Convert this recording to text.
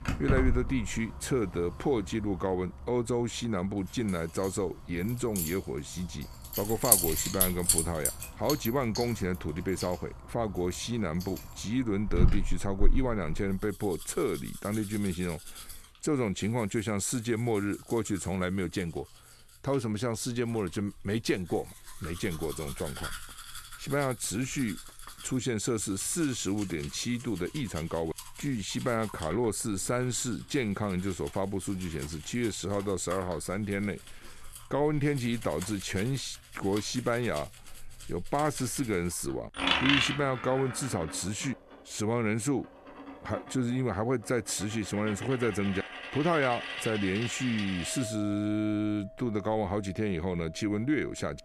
。越来越多地区测得破纪录高温，欧洲西南部近来遭受严重野火袭击，包括法国、西班牙跟葡萄牙，好几万公顷的土地被烧毁。法国西南部吉伦德地区超过一万两千人被迫撤离，当地居民形容这种情况就像世界末日，过去从来没有见过。他为什么像世界末日就没见过没见过这种状况。西班牙持续出现摄氏四十五点七度的异常高温。据西班牙卡洛斯三世健康研究所发布数据显示，七月十号到十二号三天内，高温天气导致全国西班牙有八十四个人死亡。由于西班牙高温至少持续，死亡人数还就是因为还会再持续，死亡人数会再增加。葡萄牙在连续四十度的高温好几天以后呢，气温略有下